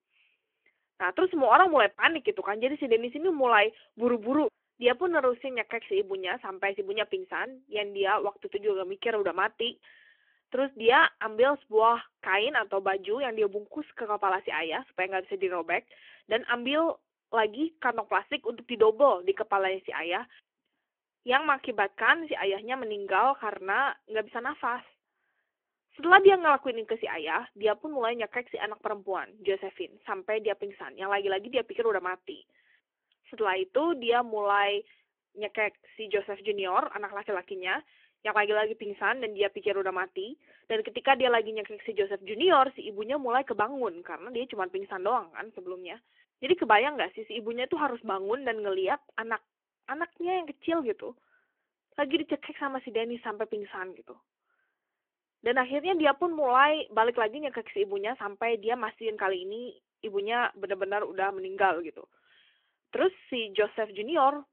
Nah terus semua orang mulai panik gitu kan. Jadi si Dennis ini mulai buru-buru. Dia pun nerusin nyekek si ibunya sampai si ibunya pingsan. Yang dia waktu itu juga mikir udah mati. Terus dia ambil sebuah kain atau baju yang dia bungkus ke kepala si ayah supaya nggak bisa dirobek. Dan ambil lagi kantong plastik untuk didobel di kepalanya si ayah. Yang mengakibatkan si ayahnya meninggal karena nggak bisa nafas. Setelah dia ngelakuin ini ke si ayah, dia pun mulai nyekek si anak perempuan, Josephine, sampai dia pingsan. Yang lagi-lagi dia pikir udah mati. Setelah itu dia mulai nyekek si Joseph Junior, anak laki-lakinya, yang lagi-lagi pingsan dan dia pikir udah mati. Dan ketika dia lagi nyekek si Joseph Junior, si ibunya mulai kebangun karena dia cuma pingsan doang kan sebelumnya. Jadi kebayang gak sih si ibunya tuh harus bangun dan ngeliat anak-anaknya yang kecil gitu. Lagi dicekek sama si Danny sampai pingsan gitu. Dan akhirnya dia pun mulai balik lagi nyekek si ibunya sampai dia mastiin kali ini ibunya benar-benar udah meninggal gitu. Terus si Joseph Junior